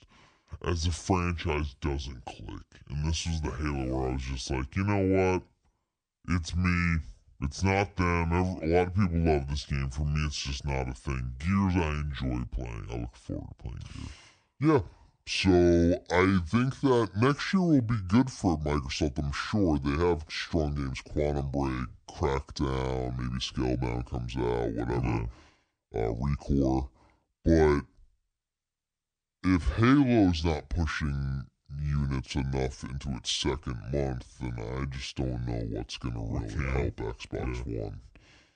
as a franchise doesn't click. And this was the Halo where I was just like, "You know what? It's me, it's not them." Every, a lot of people love this game, for me it's just not a thing. Gears, I enjoy playing. I look forward to playing Gears. Yeah. So, I think that next year will be good for Microsoft. I'm sure they have strong games, Quantum Break, Crackdown, maybe Scalebound comes out, whatever. Yeah. uh Recore, but if Halo is not pushing units enough into its second month, then I just don't know what's going to really help Xbox yeah. One